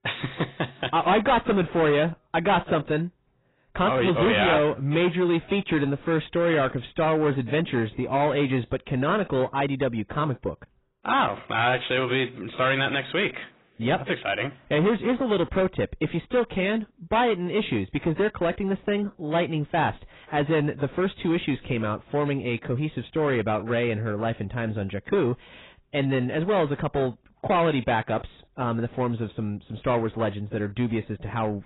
i've got something for you i got something. Constable oh, Zugio oh, yeah. majorly featured in the first story arc of Star Wars Adventures, the all ages but canonical IDW comic book. Oh, I actually, we'll be starting that next week. Yep, that's exciting. Yeah, here's here's a little pro tip: if you still can, buy it in issues because they're collecting this thing lightning fast. As in, the first two issues came out, forming a cohesive story about Rey and her life and times on Jakku, and then as well as a couple. Quality backups um, in the forms of some, some Star Wars legends that are dubious as to how